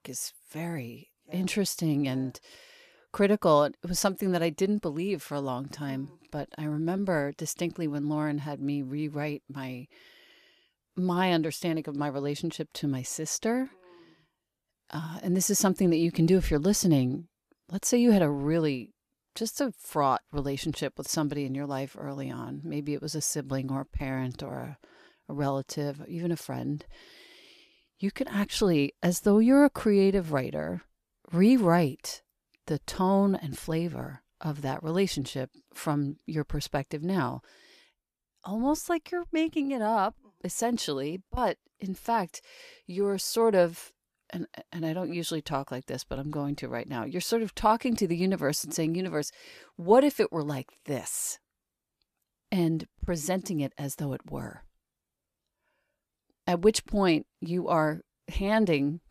is very yeah. interesting and yeah. critical it was something that i didn't believe for a long time but i remember distinctly when lauren had me rewrite my my understanding of my relationship to my sister uh, and this is something that you can do if you're listening let's say you had a really just a fraught relationship with somebody in your life early on maybe it was a sibling or a parent or a, a relative or even a friend you can actually, as though you're a creative writer, rewrite the tone and flavor of that relationship from your perspective now. Almost like you're making it up, essentially. But in fact, you're sort of, and, and I don't usually talk like this, but I'm going to right now. You're sort of talking to the universe and saying, Universe, what if it were like this? And presenting it as though it were at which point you are handing